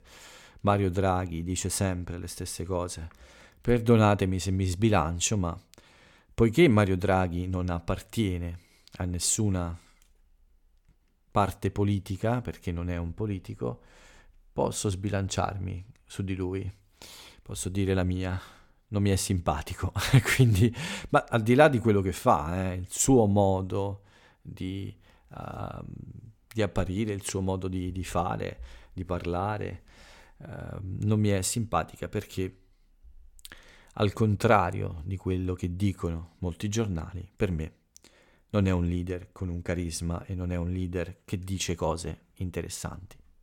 Mario Draghi dice sempre le stesse cose. Perdonatemi se mi sbilancio, ma poiché Mario Draghi non appartiene a nessuna parte politica, perché non è un politico. Posso sbilanciarmi su di lui, posso dire la mia, non mi è simpatico, quindi, ma al di là di quello che fa, eh, il suo modo di, uh, di apparire, il suo modo di, di fare, di parlare, uh, non mi è simpatica, perché al contrario di quello che dicono molti giornali, per me non è un leader con un carisma e non è un leader che dice cose interessanti,